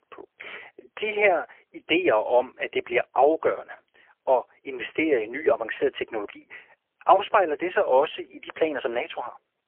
på? De her ideer om, at det bliver afgørende at investere i ny avanceret teknologi, afspejler det sig også i de planer, som NATO har?